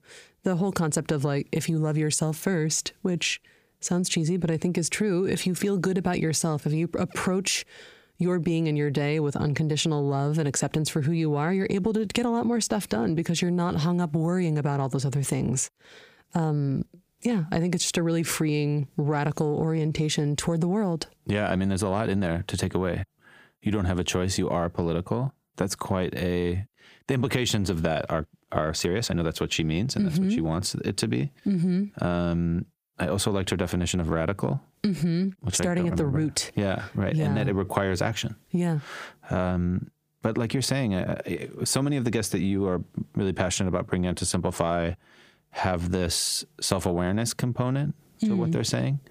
The whole concept of like, if you love yourself first, which sounds cheesy, but I think is true, if you feel good about yourself, if you approach your being in your day with unconditional love and acceptance for who you are you're able to get a lot more stuff done because you're not hung up worrying about all those other things um, yeah i think it's just a really freeing radical orientation toward the world yeah i mean there's a lot in there to take away you don't have a choice you are political that's quite a the implications of that are are serious i know that's what she means and mm-hmm. that's what she wants it to be mm-hmm. um, i also liked her definition of radical hmm Starting at remember. the root. Yeah, right. Yeah. And that it requires action. Yeah. Um, but like you're saying, uh, so many of the guests that you are really passionate about bringing out to Simplify have this self-awareness component to mm-hmm. what they're saying.